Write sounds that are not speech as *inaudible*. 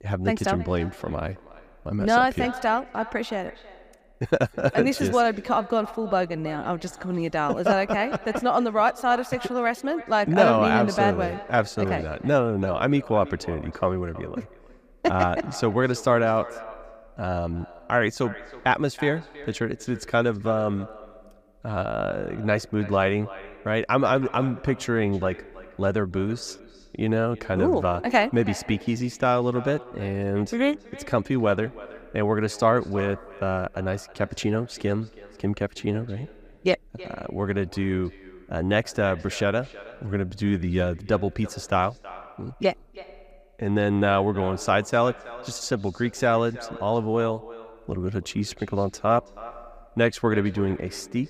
having thanks, the kitchen style. blamed for my my mess No, up here. thanks, Dal. I appreciate it. And this just, is what I'd be i beca- I've gone full bogan now I'm just calling you a doll. Is that okay? *laughs* That's not on the right side of sexual harassment? Like no, I don't mean in a bad way. Absolutely okay. not. No, no, no. I'm equal opportunity. Call me whatever you like. *laughs* uh, so we're gonna start out. Um, all right, so atmosphere, picture it. It's it's kind of um, uh, nice mood lighting, right? I'm, I'm I'm picturing like leather booths, you know, kind Ooh, of uh, okay. maybe speakeasy style a little bit. And it's comfy weather. And we're gonna start with uh, a nice cappuccino, skim skim cappuccino, right? Yeah. Uh, we're gonna do uh, next uh, bruschetta. We're gonna do the, uh, the double pizza style. Mm. Yeah. And then uh, we're going side salad, just a simple Greek salad, some olive oil, a little bit of cheese sprinkled on top. Next, we're gonna be doing a